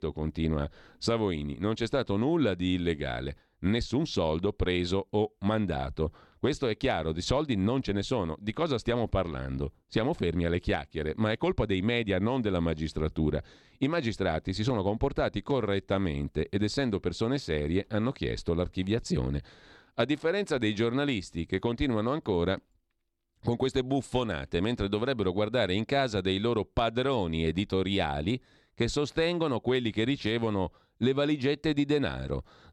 continua Savoini, non c'è stato nulla di illegale, nessun soldo preso o mandato. Questo è chiaro, di soldi non ce ne sono. Di cosa stiamo parlando? Siamo fermi alle chiacchiere, ma è colpa dei media, non della magistratura. I magistrati si sono comportati correttamente ed essendo persone serie hanno chiesto l'archiviazione. A differenza dei giornalisti che continuano ancora con queste buffonate, mentre dovrebbero guardare in casa dei loro padroni editoriali che sostengono quelli che ricevono le valigette di denaro.